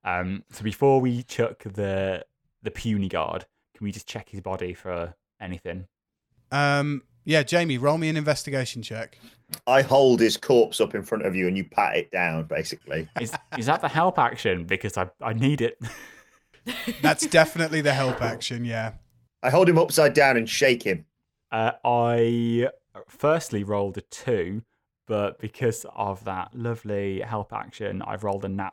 so before we chuck the the puny guard can we just check his body for anything um yeah, Jamie, roll me an investigation check. I hold his corpse up in front of you and you pat it down, basically. is, is that the help action? Because I, I need it. That's definitely the help cool. action, yeah. I hold him upside down and shake him. Uh, I firstly rolled a two, but because of that lovely help action, I've rolled a